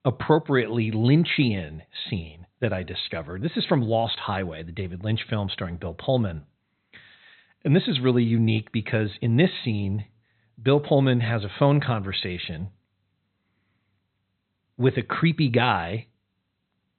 appropriately Lynchian scene that I discovered. This is from Lost Highway, the David Lynch film starring Bill Pullman. And this is really unique because in this scene, Bill Pullman has a phone conversation with a creepy guy,